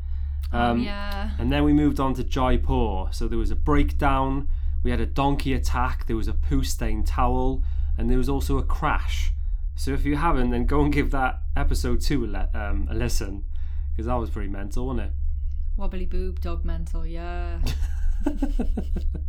And then we moved on to Jaipur. So there was a breakdown. We had a donkey attack. There was a poo stained towel. And there was also a crash. So if you haven't, then go and give that episode two a, le- um, a listen. Because that was pretty mental, wasn't it? Wobbly boob dog mental, yeah.